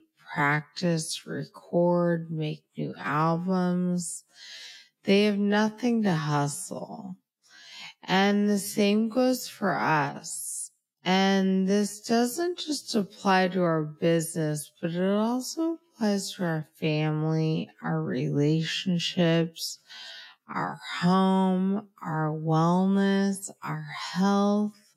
practice, record, make new albums, they have nothing to hustle. And the same goes for us. And this doesn't just apply to our business, but it also applies to our family, our relationships, our home, our wellness, our health,